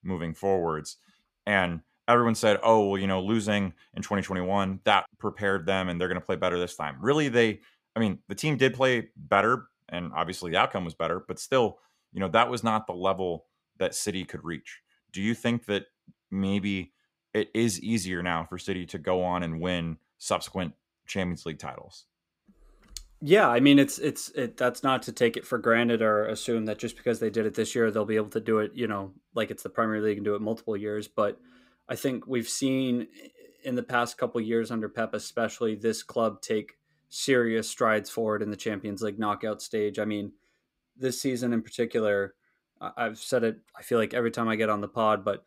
moving forwards and everyone said oh well you know losing in 2021 that prepared them and they're going to play better this time really they i mean the team did play better and obviously the outcome was better but still you know that was not the level that city could reach do you think that maybe it is easier now for city to go on and win subsequent champions league titles yeah i mean it's it's it, that's not to take it for granted or assume that just because they did it this year they'll be able to do it you know like it's the premier league and do it multiple years but I think we've seen in the past couple of years under Pep especially this club take serious strides forward in the Champions League knockout stage. I mean, this season in particular, I've said it, I feel like every time I get on the pod, but